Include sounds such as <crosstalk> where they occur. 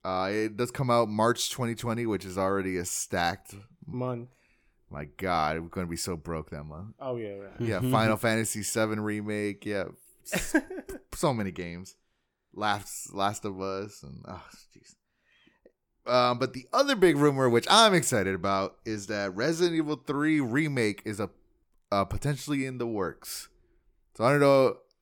Uh it does come out March twenty twenty, which is already a stacked month. My God, we're gonna be so broke, that month. Oh yeah, right. mm-hmm. yeah. Final Fantasy VII remake, yeah. <laughs> so many games, Last Last of Us, and oh jeez. Um, but the other big rumor, which I'm excited about, is that Resident Evil Three remake is a uh, potentially in the works. So I don't know.